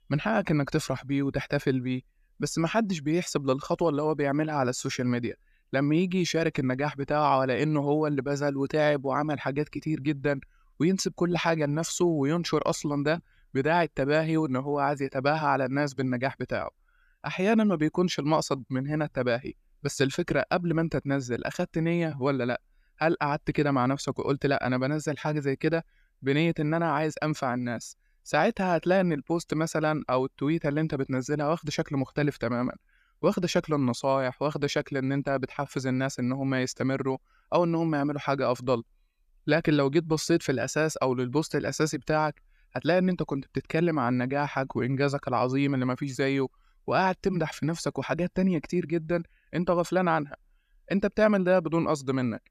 من حقك انك تفرح بيه وتحتفل بيه بس محدش حدش بيحسب للخطوة اللي هو بيعملها على السوشيال ميديا لما يجي يشارك النجاح بتاعه على انه هو اللي بذل وتعب وعمل حاجات كتير جدا وينسب كل حاجة لنفسه وينشر أصلا ده بداعي التباهي وإن هو عايز يتباهى على الناس بالنجاح بتاعه أحيانا ما بيكونش المقصد من هنا التباهي بس الفكرة قبل ما أنت تنزل أخدت نية ولا لأ هل قعدت كده مع نفسك وقلت لا انا بنزل حاجه زي كده بنيه ان انا عايز انفع الناس ساعتها هتلاقي ان البوست مثلا او التويته اللي انت بتنزلها واخد شكل مختلف تماما واخدة شكل النصايح واخدة شكل ان انت بتحفز الناس ان هم يستمروا او ان هم يعملوا حاجه افضل لكن لو جيت بصيت في الأساس أو للبوست الأساسي بتاعك هتلاقي إن أنت كنت بتتكلم عن نجاحك وإنجازك العظيم اللي مفيش زيه، وقاعد تمدح في نفسك وحاجات تانية كتير جدًا أنت غفلان عنها. أنت بتعمل ده بدون قصد منك،